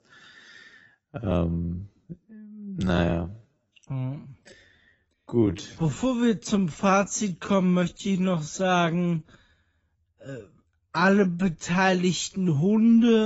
Ähm, naja. Gut. Bevor wir zum Fazit kommen, möchte ich noch sagen: alle beteiligten Hunde